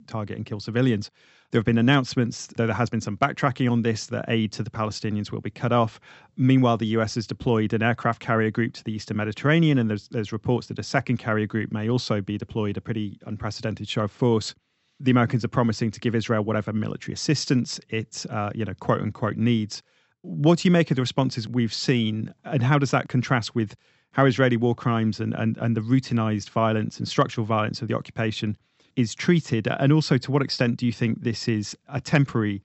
target and kill civilians? There have been announcements though there has been some backtracking on this, that aid to the Palestinians will be cut off. Meanwhile, the U.S. has deployed an aircraft carrier group to the eastern Mediterranean, and there's, there's reports that a second carrier group may also be deployed, a pretty unprecedented show of force. The Americans are promising to give Israel whatever military assistance it, uh, you know, quote-unquote, needs. What do you make of the responses we've seen, and how does that contrast with how israeli war crimes and, and, and the routinized violence and structural violence of the occupation is treated? And also, to what extent do you think this is a temporary